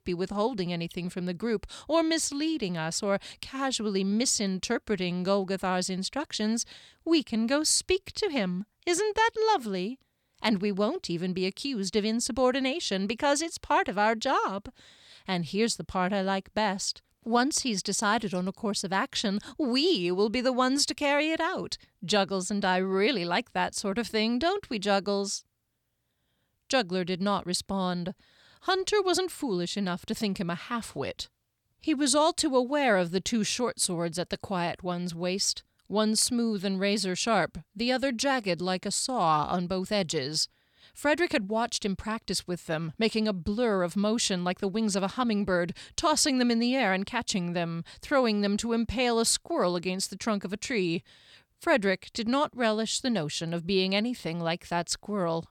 be withholding anything from the group or misleading us or casually misinterpreting golgothar's instructions we can go speak to him isn't that lovely and we won't even be accused of insubordination because it's part of our job and here's the part i like best once he's decided on a course of action we will be the ones to carry it out juggles and i really like that sort of thing don't we juggles Juggler did not respond. Hunter wasn't foolish enough to think him a half-wit. He was all too aware of the two short swords at the quiet one's waist, one smooth and razor-sharp, the other jagged like a saw on both edges. Frederick had watched him practice with them, making a blur of motion like the wings of a hummingbird, tossing them in the air and catching them, throwing them to impale a squirrel against the trunk of a tree. Frederick did not relish the notion of being anything like that squirrel."